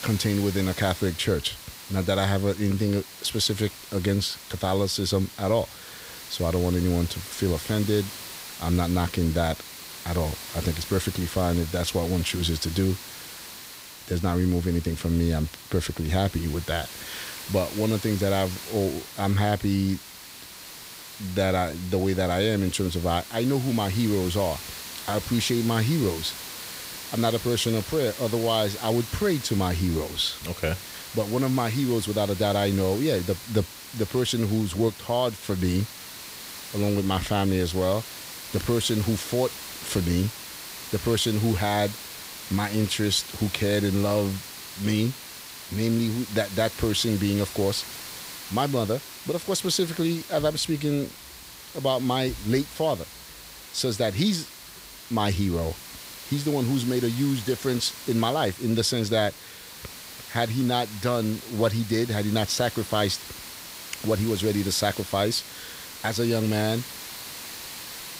contained within a Catholic church not that i have a, anything specific against catholicism at all so i don't want anyone to feel offended i'm not knocking that at all i think it's perfectly fine if that's what one chooses to do it does not remove anything from me i'm perfectly happy with that but one of the things that i've oh, i'm happy that i the way that i am in terms of i, I know who my heroes are i appreciate my heroes I'm not a person of prayer, otherwise, I would pray to my heroes. Okay. But one of my heroes, without a doubt, I know, yeah, the, the the person who's worked hard for me, along with my family as well, the person who fought for me, the person who had my interest, who cared and loved me, namely who that, that person being, of course, my mother, but of course, specifically, I'm speaking about my late father, says that he's my hero. He's the one who's made a huge difference in my life in the sense that had he not done what he did, had he not sacrificed what he was ready to sacrifice as a young man